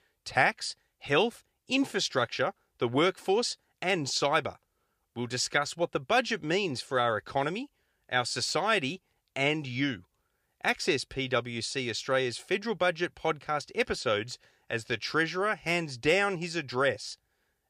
tax, health, infrastructure, the workforce, and cyber. We'll discuss what the budget means for our economy our society and you access PwC Australia's federal budget podcast episodes as the treasurer hands down his address